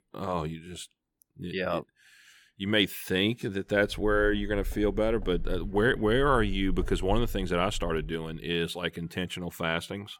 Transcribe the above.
oh you just yeah, you may think that that's where you're going to feel better, but where where are you? Because one of the things that I started doing is like intentional fastings.